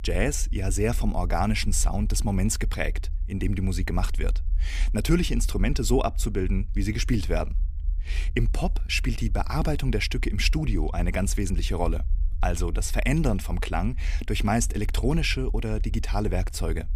Jazz ja sehr vom organischen Sound des Moments geprägt, in dem die Musik gemacht wird. Natürlich Instrumente so abzubilden, wie sie gespielt werden. Im Pop spielt die Bearbeitung der Stücke im Studio eine ganz wesentliche Rolle, also das Verändern vom Klang durch meist elektronische oder digitale Werkzeuge.